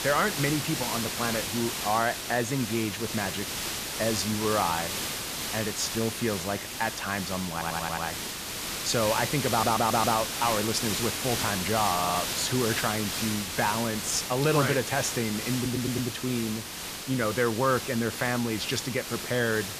there aren't many people on the planet who are as engaged with magic as you or i and it still feels like at times i'm lagging so i think about our listeners with full-time jobs who are trying to balance a little right. bit of testing in between you know their work and their families just to get prepared